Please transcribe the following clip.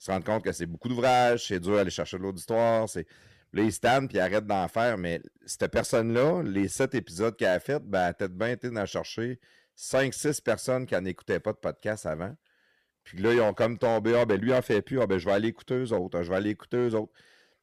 se rend compte que c'est beaucoup d'ouvrages, c'est dur d'aller chercher de l'auditoire. c'est là, stan puis il arrête d'en faire. Mais cette personne-là, les sept épisodes qu'elle a fait, elle a peut-être bien été dans chercher cinq, six personnes qui n'écoutaient pas de podcast avant. Puis là, ils ont comme tombé Ah, oh, ben, lui, il en fait plus Ah, oh, ben, je vais aller écouter eux autres, oh, je vais aller écouter eux autres.